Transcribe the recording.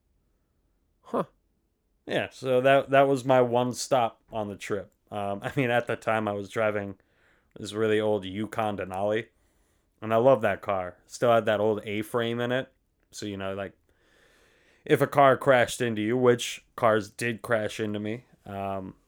Huh. Yeah, so that that was my one stop on the trip. Um, I mean, at the time, I was driving. This really old Yukon Denali. And I love that car. Still had that old A frame in it. So, you know, like, if a car crashed into you, which cars did crash into me, um,